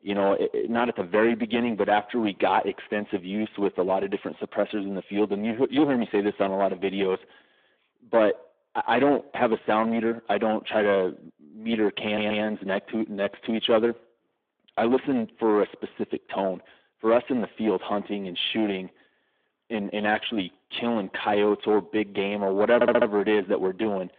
you know it, not at the very beginning but after we got extensive use with a lot of different suppressors in the field and you, you'll hear me say this on a lot of videos but i don't have a sound meter i don't try to meter cans next to next to each other i listen for a specific tone for us in the field hunting and shooting and, and actually killing coyotes or big game or whatever it is that we're doing